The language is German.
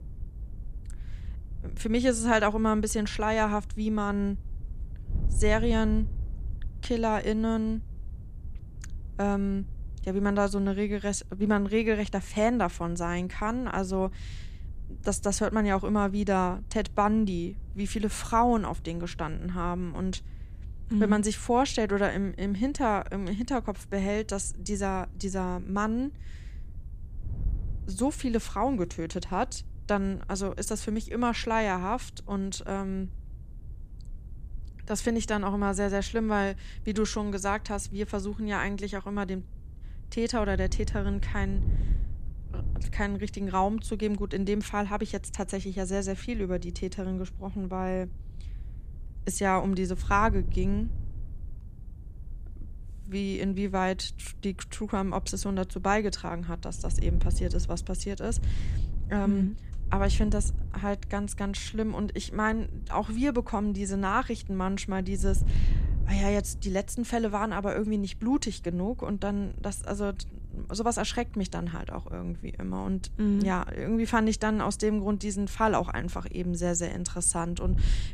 für mich ist es halt auch immer ein bisschen schleierhaft, wie man SerienkillerInnen, ähm, ja, wie man da so eine Regelre- wie man ein regelrechter Fan davon sein kann. Also, das, das hört man ja auch immer wieder, Ted Bundy, wie viele Frauen auf den gestanden haben. Und mhm. wenn man sich vorstellt oder im, im, Hinter, im Hinterkopf behält, dass dieser, dieser Mann so viele Frauen getötet hat, dann also ist das für mich immer schleierhaft. Und ähm, das finde ich dann auch immer sehr, sehr schlimm, weil, wie du schon gesagt hast, wir versuchen ja eigentlich auch immer dem... Täter oder der Täterin kein, keinen richtigen Raum zu geben. Gut, in dem Fall habe ich jetzt tatsächlich ja sehr, sehr viel über die Täterin gesprochen, weil es ja um diese Frage ging, wie, inwieweit die True Crime Obsession dazu beigetragen hat, dass das eben passiert ist, was passiert ist. Mhm. Ähm, aber ich finde das halt ganz, ganz schlimm und ich meine, auch wir bekommen diese Nachrichten manchmal, dieses ja jetzt die letzten Fälle waren aber irgendwie nicht blutig genug und dann das also sowas erschreckt mich dann halt auch irgendwie immer und mhm. ja irgendwie fand ich dann aus dem Grund diesen Fall auch einfach eben sehr sehr interessant und